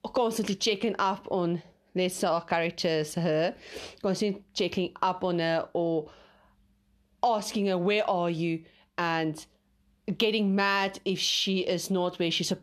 constantly checking up on their characters, her, constantly checking up on her or asking her, Where are you? and getting mad if she is not where she's